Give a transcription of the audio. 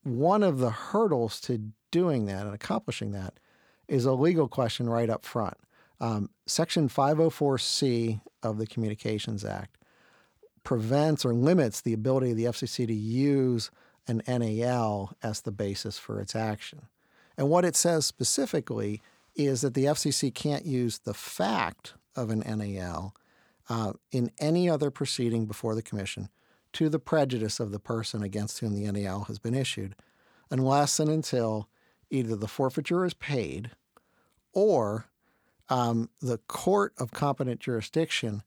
one of the hurdles to doing that and accomplishing that is a legal question right up front um, section 504c of the communications act prevents or limits the ability of the fcc to use an nal as the basis for its action and what it says specifically is that the fcc can't use the fact of an nal uh, in any other proceeding before the commission to the prejudice of the person against whom the nal has been issued unless and until Either the forfeiture is paid, or um, the court of competent jurisdiction